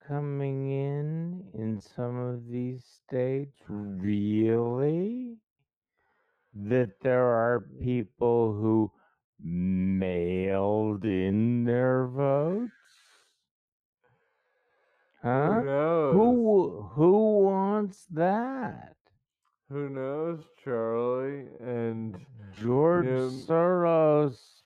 in in some of these states? Really, that there are people who mailed in their votes? Huh? Who, knows? who Who wants that? Who knows, Charlie and George you know, Soros,